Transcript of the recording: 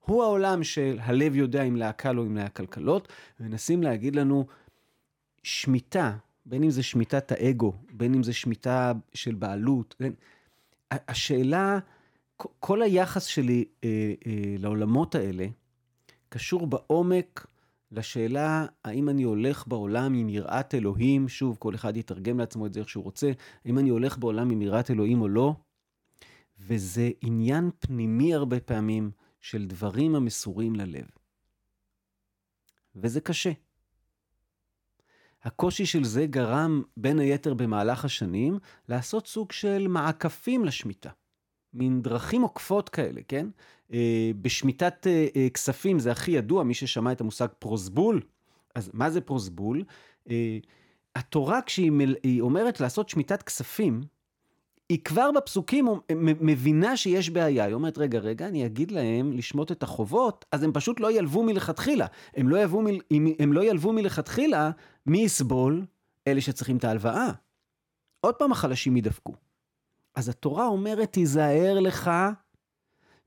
הוא העולם שהלב יודע אם להקל או אם להקלכלות, ומנסים להגיד לנו, שמיטה, בין אם זה שמיטת האגו, בין אם זה שמיטה של בעלות, בין... השאלה, כל היחס שלי אה, אה, אה, לעולמות האלה, קשור בעומק לשאלה האם אני הולך בעולם עם יראת אלוהים, שוב, כל אחד יתרגם לעצמו את זה איך שהוא רוצה, האם אני הולך בעולם עם יראת אלוהים או לא, וזה עניין פנימי הרבה פעמים של דברים המסורים ללב. וזה קשה. הקושי של זה גרם, בין היתר במהלך השנים, לעשות סוג של מעקפים לשמיטה. מין דרכים עוקפות כאלה, כן? בשמיטת כספים, זה הכי ידוע, מי ששמע את המושג פרוסבול, אז מה זה פרוסבול? התורה, כשהיא אומרת לעשות שמיטת כספים, היא כבר בפסוקים מבינה שיש בעיה. היא אומרת, רגע, רגע, אני אגיד להם לשמוט את החובות, אז הם פשוט לא ילבו מלכתחילה. הם לא ילבו מלכתחילה, מי יסבול? אלה שצריכים את ההלוואה. עוד פעם, החלשים ידפקו. אז התורה אומרת, תיזהר לך,